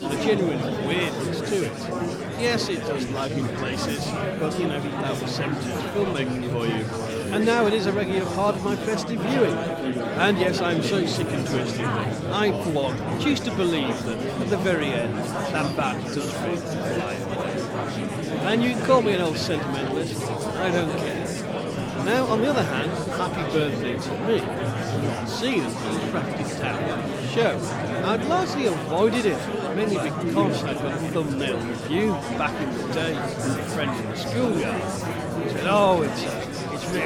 and a genuine weirdness to it. Yes, it does lag in places, but you know, that was 70s filmmaking for you. And now it is a regular part of my festive viewing. And yes, I'm so sick and twisted that I, for one, choose to believe that at the very end, that van does really fly away. And you can call me an old sentimentalist, and I don't care. Now, on the other hand, Happy Birthday to Me, I'd not seen until I tracked it down for the show. I'd largely avoided it, mainly because I'd got a thumbnail review back in the day from a friend in the schoolyard. He said, oh, it's, uh, it's